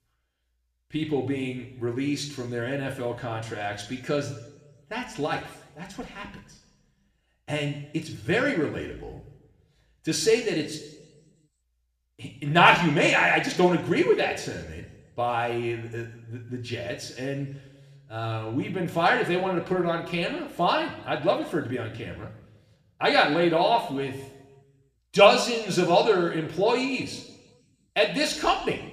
people being released from their NFL contracts because that's life. That's what happens. And it's very relatable to say that it's not humane. I, I just don't agree with that sentiment by the, the, the Jets. And uh, we've been fired. If they wanted to put it on camera, fine. I'd love it for it to be on camera. I got laid off with. Dozens of other employees at this company.